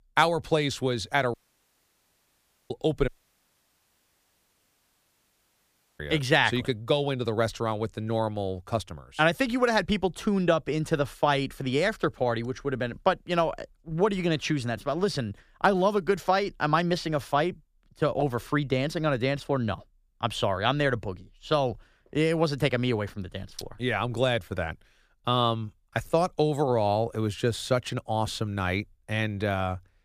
A, our place was at a still open to area. Exactly. So you could go into the restaurant with the normal customers. And I think you would have had people tuned up into the fight for the after party, which would have been but you know, what are you gonna choose in that spot? Listen, I love a good fight. Am I missing a fight to over free dancing on a dance floor? No. I'm sorry. I'm there to boogie. So it wasn't taking me away from the dance floor yeah i'm glad for that um, i thought overall it was just such an awesome night and